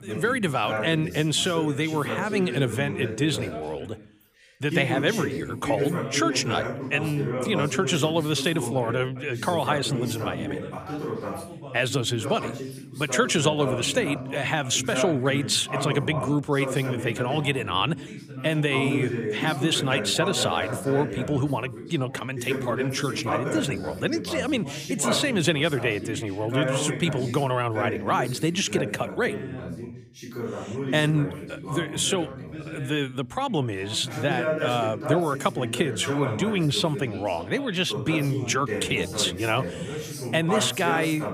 very devout, and and so they were having an event at Disney World that they have every year called Church Night, and you know churches all over the state of Florida. Carl Hyson lives in Miami, as does his buddy. But churches all over the state have special rates. It's like a big group rate thing that they can all get in on, and they have this night set aside for people who want to, you know, come and take part in church night at Disney World. And it's, I mean, it's the same as any other day at Disney World. It's just people going around riding rides. They just get a cut rate. And uh, there, so uh, the the problem is that uh, there were a couple of kids who were doing something wrong. They were just being jerk kids, you know. And this guy